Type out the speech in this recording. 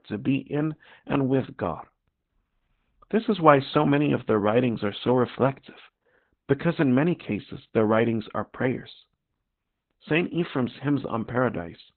to be in and with God. This is why so many of their writings are so reflective. Because in many cases their writings are prayers. St. Ephraim's Hymns on Paradise,